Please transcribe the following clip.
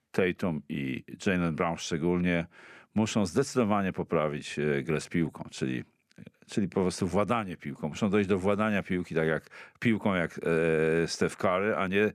Tatum i jaylen Brown szczególnie, muszą zdecydowanie poprawić grę z piłką, czyli. Czyli po prostu władanie piłką. Muszą dojść do władania piłki tak jak piłką jak e, Steph Curry, a nie